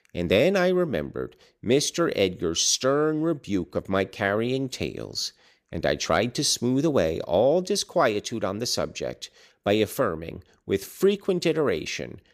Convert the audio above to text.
And then I remembered Mr. Edgar's stern rebuke of my carrying tales, and I tried to smooth away all disquietude on the subject by affirming, with frequent iteration,